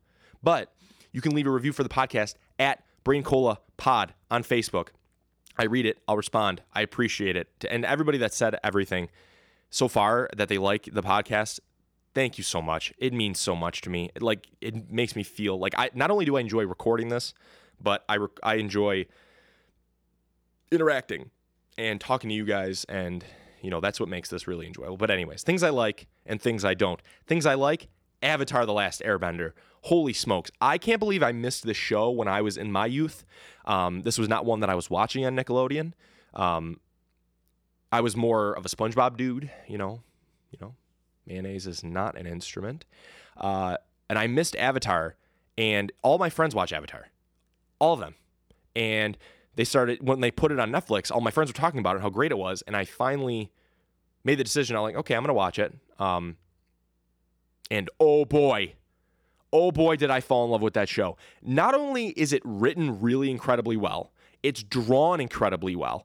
But you can leave a review for the podcast at Brain Cola Pod on Facebook. I read it, I'll respond. I appreciate it. And everybody that said everything so far that they like the podcast, thank you so much. It means so much to me. Like it makes me feel like I not only do I enjoy recording this, but I re- I enjoy interacting and talking to you guys and you know, that's what makes this really enjoyable. But anyways, things I like and things I don't. Things I like Avatar: The Last Airbender. Holy smokes! I can't believe I missed this show when I was in my youth. Um, this was not one that I was watching on Nickelodeon. Um, I was more of a SpongeBob dude, you know. You know, mayonnaise is not an instrument. Uh, and I missed Avatar, and all my friends watch Avatar, all of them. And they started when they put it on Netflix. All my friends were talking about it, how great it was, and I finally made the decision. I'm like, okay, I'm gonna watch it. Um, and oh boy oh boy did i fall in love with that show not only is it written really incredibly well it's drawn incredibly well